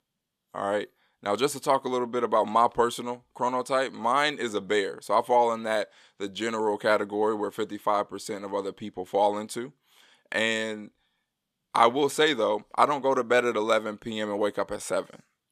All right? Now just to talk a little bit about my personal chronotype, mine is a bear. So I fall in that the general category where 55% of other people fall into. And I will say though, I don't go to bed at 11 p.m. and wake up at 7.